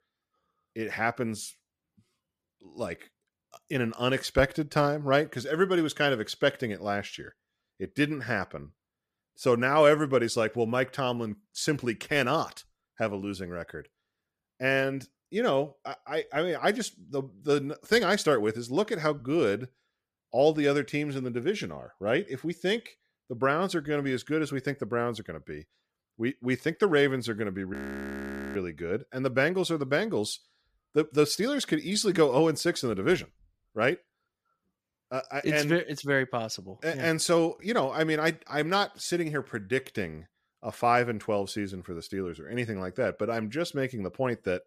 it happens like in an unexpected time, right? Because everybody was kind of expecting it last year. It didn't happen. So now everybody's like, well, Mike Tomlin simply cannot have a losing record. And you know, I, I mean, I just the the thing I start with is look at how good all the other teams in the division are, right? If we think the Browns are going to be as good as we think the Browns are going to be, we we think the Ravens are going to be really good, and the Bengals are the Bengals. The the Steelers could easily go zero and six in the division, right? Uh, I, it's and, ve- it's very possible. Yeah. And, and so, you know, I mean, I I'm not sitting here predicting a five and twelve season for the Steelers or anything like that, but I'm just making the point that.